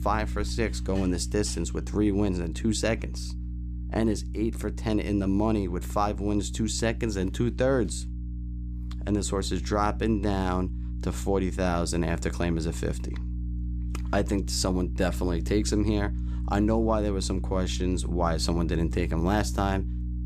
five for six going this distance with three wins and two seconds. And is eight for ten in the money with five wins, two seconds, and two thirds. And this horse is dropping down to forty thousand after claimers of fifty. I think someone definitely takes him here. I know why there were some questions, why someone didn't take him last time.